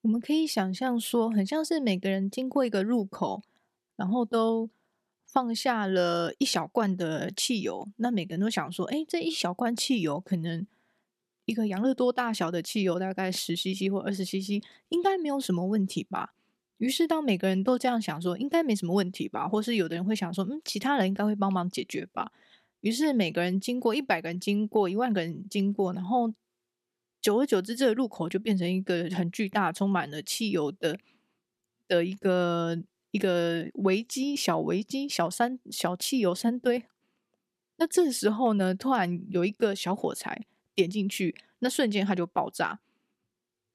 我们可以想象说，很像是每个人经过一个入口，然后都放下了一小罐的汽油。那每个人都想说，哎，这一小罐汽油，可能一个养乐多大小的汽油，大概十 CC 或二十 CC，应该没有什么问题吧。于是，当每个人都这样想说，应该没什么问题吧，或是有的人会想说，嗯，其他人应该会帮忙解决吧。于是，每个人经过一百个人经过一万个人经过，然后。久而久之，这个路口就变成一个很巨大、充满了汽油的的一个一个危机，小危机，小三小汽油三堆。那这时候呢，突然有一个小火柴点进去，那瞬间它就爆炸